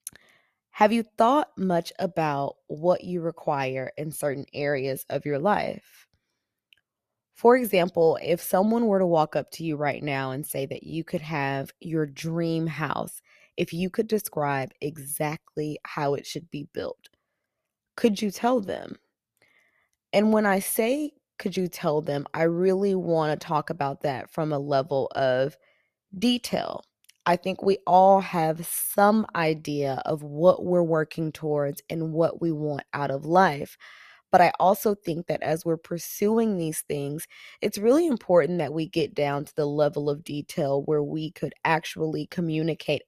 Have you thought much about what you require in certain areas of your life? For example, if someone were to walk up to you right now and say that you could have your dream house, if you could describe exactly how it should be built, could you tell them? And when I say, could you tell them i really want to talk about that from a level of detail i think we all have some idea of what we're working towards and what we want out of life but i also think that as we're pursuing these things it's really important that we get down to the level of detail where we could actually communicate